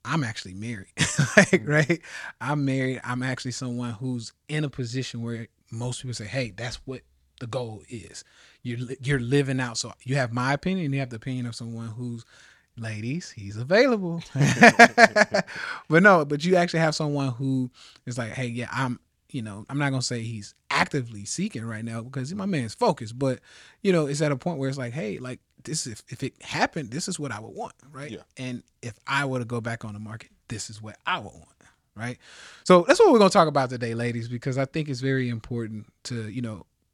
I'm actually married, like, right? I'm married. I'm actually someone who's in a position where most people say, hey, that's what the goal is. You're, you're living out. So you have my opinion, and you have the opinion of someone who's, ladies, he's available. but no, but you actually have someone who is like, hey, yeah, I'm. You know, I'm not going to say he's actively seeking right now because he, my man's focused. But, you know, it's at a point where it's like, hey, like this, if, if it happened, this is what I would want. Right. Yeah. And if I were to go back on the market, this is what I would want. Right. So that's what we're going to talk about today, ladies, because I think it's very important to, you know,